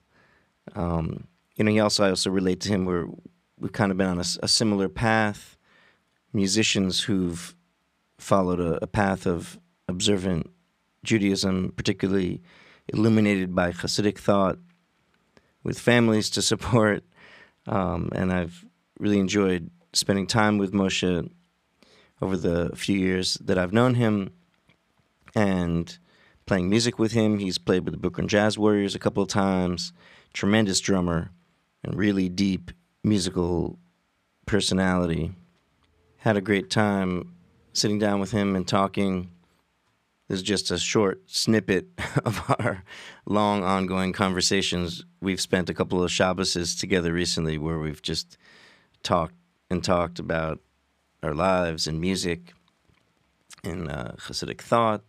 Um, you know, he also, I also relate to him where we've kind of been on a, a similar path, musicians who've followed a, a path of observant Judaism, particularly illuminated by Hasidic thought, with families to support, um, and I've really enjoyed spending time with Moshe over the few years that I've known him. And playing music with him, he's played with the Booker and Jazz Warriors a couple of times. Tremendous drummer and really deep musical personality. Had a great time sitting down with him and talking. This is just a short snippet of our long ongoing conversations. We've spent a couple of Shabbos together recently where we've just talked and talked about our lives and music. And uh, Hasidic thought